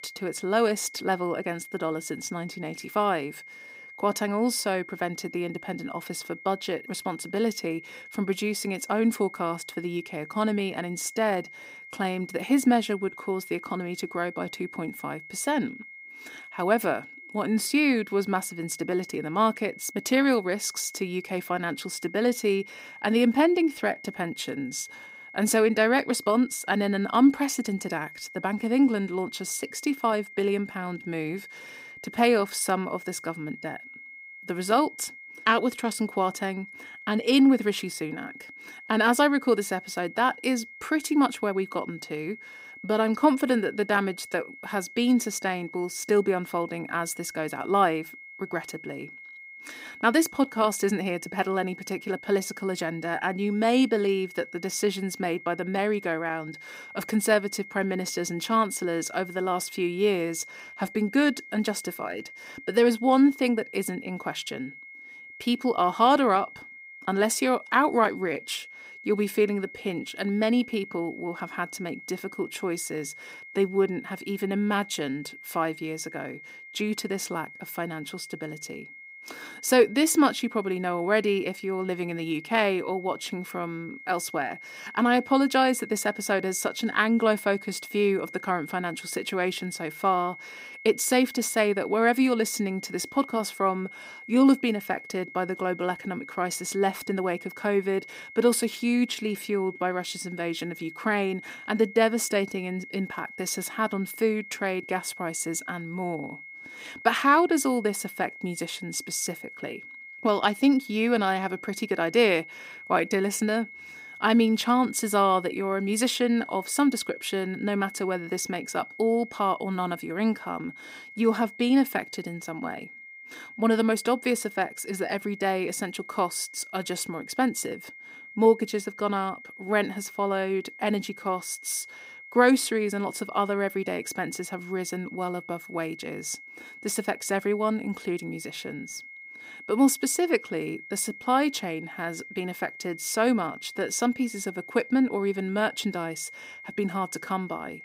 to its lowest level against the dollar since 1985. kuateng also prevented the independent office for budget responsibility from producing its own forecast for the uk economy and instead claimed that his measure would cause the economy to grow by 2.5%. however, what ensued was massive instability in the markets, material risks to uk financial stability and the impending threat to pensions. And so, in direct response and in an unprecedented act, the Bank of England launched a £65 billion move to pay off some of this government debt. The result out with Truss and Kwarteng and in with Rishi Sunak. And as I record this episode, that is pretty much where we've gotten to. But I'm confident that the damage that has been sustained will still be unfolding as this goes out live, regrettably. Now, this podcast isn't here to peddle any particular political agenda, and you may believe that the decisions made by the merry go round of Conservative Prime Ministers and Chancellors over the last few years have been good and justified. But there is one thing that isn't in question. People are harder up. Unless you're outright rich, you'll be feeling the pinch, and many people will have had to make difficult choices they wouldn't have even imagined five years ago due to this lack of financial stability. So, this much you probably know already if you're living in the UK or watching from elsewhere. And I apologise that this episode has such an Anglo focused view of the current financial situation so far. It's safe to say that wherever you're listening to this podcast from, you'll have been affected by the global economic crisis left in the wake of COVID, but also hugely fuelled by Russia's invasion of Ukraine and the devastating in- impact this has had on food, trade, gas prices, and more. But how does all this affect musicians specifically? Well, I think you and I have a pretty good idea, right dear listener. I mean chances are that you're a musician of some description, no matter whether this makes up all part or none of your income, you'll have been affected in some way. One of the most obvious effects is that everyday essential costs are just more expensive. Mortgages have gone up, rent has followed, energy costs Groceries and lots of other everyday expenses have risen well above wages. This affects everyone, including musicians. But more specifically, the supply chain has been affected so much that some pieces of equipment or even merchandise have been hard to come by.